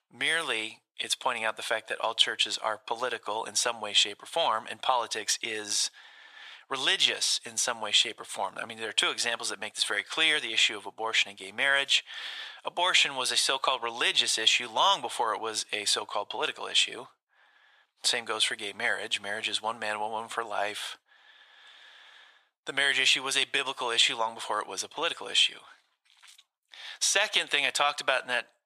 Merely, it's pointing out the fact that all churches are political in some way, shape, or form, and politics is religious in some way, shape, or form. I mean, there are two examples that make this very clear the issue of abortion and gay marriage. Abortion was a so called religious issue long before it was a so called political issue. Same goes for gay marriage marriage is one man, one woman for life. The marriage issue was a biblical issue long before it was a political issue. Second thing I talked about in that, in